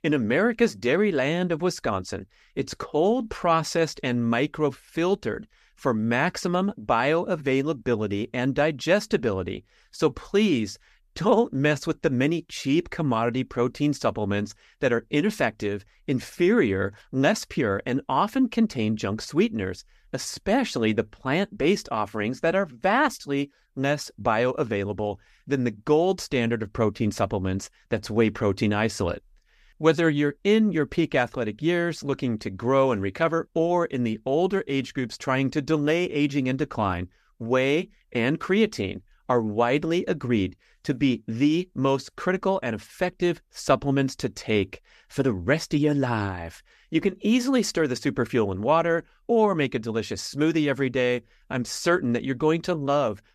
in america's dairy land of wisconsin it's cold processed and microfiltered for maximum bioavailability and digestibility so please don't mess with the many cheap commodity protein supplements that are ineffective, inferior, less pure, and often contain junk sweeteners, especially the plant based offerings that are vastly less bioavailable than the gold standard of protein supplements that's whey protein isolate. Whether you're in your peak athletic years looking to grow and recover, or in the older age groups trying to delay aging and decline, whey and creatine. Are widely agreed to be the most critical and effective supplements to take for the rest of your life. You can easily stir the superfuel in water or make a delicious smoothie every day. I'm certain that you're going to love